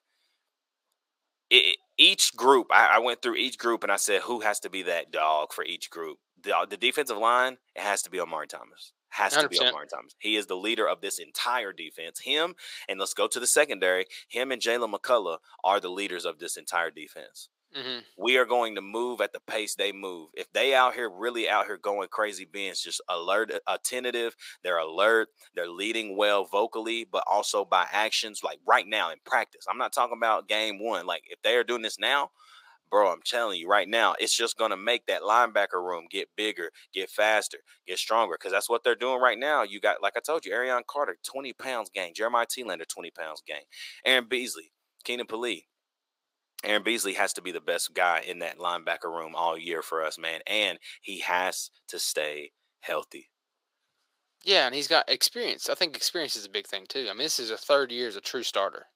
it, each group, I, I went through each group and I said who has to be that dog for each group? The, the defensive line, it has to be Omar Thomas. Has 100%. to be Omar Thomas. He is the leader of this entire defense. Him, and let's go to the secondary. Him and Jalen McCullough are the leaders of this entire defense. Mm-hmm. we are going to move at the pace they move. If they out here, really out here going crazy, being just alert, attentive, they're alert, they're leading well vocally, but also by actions, like right now in practice. I'm not talking about game one. Like if they are doing this now, bro, I'm telling you right now, it's just going to make that linebacker room get bigger, get faster, get stronger, because that's what they're doing right now. You got, like I told you, Arian Carter, 20 pounds gain. Jeremiah T. Lander, 20 pounds gain. Aaron Beasley, Keenan Pelley aaron beasley has to be the best guy in that linebacker room all year for us man and he has to stay healthy yeah and he's got experience i think experience is a big thing too i mean this is a third year as a true starter